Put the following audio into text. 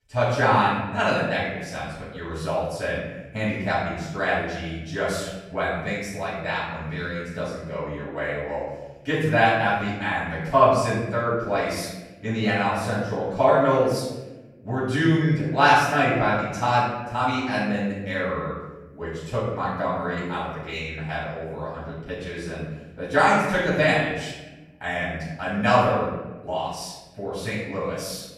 touch on, not in a negative sense, but your results and handicapping strategy, just when things like that, when variance doesn't go your way. We'll get to that at the end. The Cubs in third place in the NL Central. Cardinals we're doomed last night by the Todd, tommy Edmond error which took montgomery out of the game had over 100 pitches and the giants took advantage and another loss for st louis